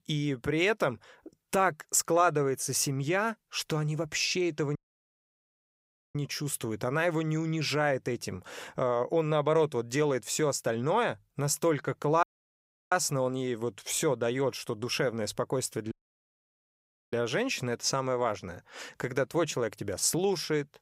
И при этом так складывается семья, что они вообще этого не чувствуют. Она его не унижает этим. Он, наоборот, вот делает все остальное настолько классно, он ей вот все дает, что душевное спокойствие для женщины это самое важное. Когда твой человек тебя слушает,